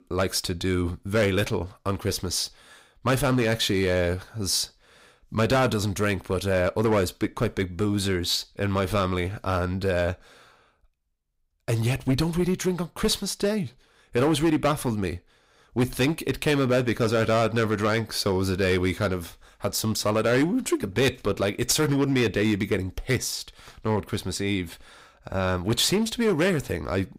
likes to do very little on christmas my family actually uh, has my dad doesn't drink but uh, otherwise big, quite big boozers in my family and uh, and yet we don't really drink on christmas day it always really baffled me we think it came about because our dad never drank, so it was a day we kind of had some solidarity. We would drink a bit, but, like, it certainly wouldn't be a day you'd be getting pissed, nor would Christmas Eve, um, which seems to be a rare thing.